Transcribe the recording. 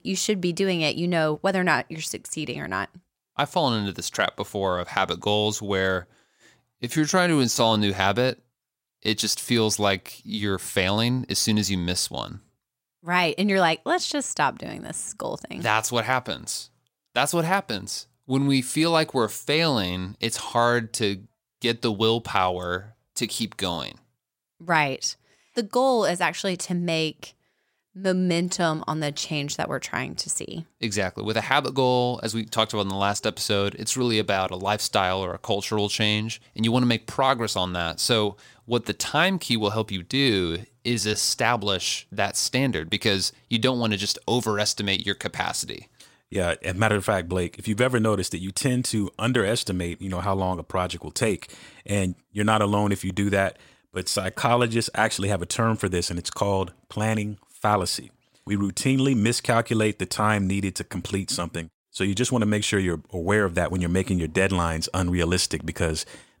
you should be doing it, you know whether or not you're succeeding or not. I've fallen into this trap before of habit goals where if you're trying to install a new habit, it just feels like you're failing as soon as you miss one. Right. And you're like, let's just stop doing this goal thing. That's what happens. That's what happens. When we feel like we're failing, it's hard to get the willpower to keep going. Right. The goal is actually to make momentum on the change that we're trying to see. Exactly. With a habit goal, as we talked about in the last episode, it's really about a lifestyle or a cultural change, and you want to make progress on that. So, what the time key will help you do is establish that standard because you don't want to just overestimate your capacity. Yeah, as a matter of fact, Blake, if you've ever noticed that you tend to underestimate, you know, how long a project will take. And you're not alone if you do that. But psychologists actually have a term for this and it's called planning fallacy. We routinely miscalculate the time needed to complete something. So you just want to make sure you're aware of that when you're making your deadlines unrealistic because